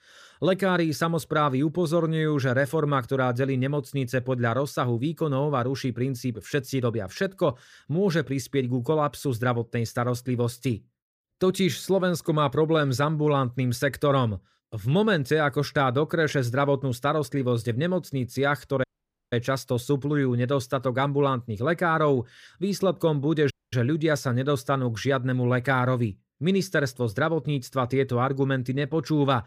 Lekári samozprávy upozorňujú, že reforma, ktorá delí nemocnice podľa rozsahu výkonov a ruší princíp všetci robia všetko, môže prispieť ku kolapsu zdravotnej starostlivosti. Totiž Slovensko má problém s ambulantným sektorom. V momente, ako štát okreše zdravotnú starostlivosť v nemocniciach, ktoré často suplujú nedostatok ambulantných lekárov, výsledkom bude, že ľudia sa nedostanú k žiadnemu lekárovi. Ministerstvo zdravotníctva tieto argumenty nepočúva.